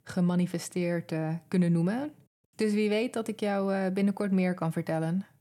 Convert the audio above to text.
uh, gemanifesteerd uh, kunnen noemen. Dus wie weet dat ik jou uh, binnenkort meer kan vertellen.